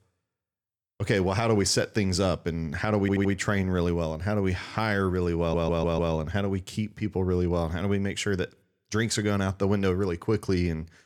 okay, well, how do we set things up, and how do we train really well, and how do we hire really well, and how do we keep people really well, and how do we make sure that drinks are going out the window really quickly, and